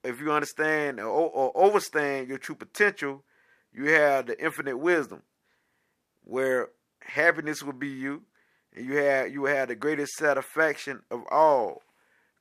if you understand or overstand your true potential you have the infinite wisdom where happiness will be you and you have you have the greatest satisfaction of all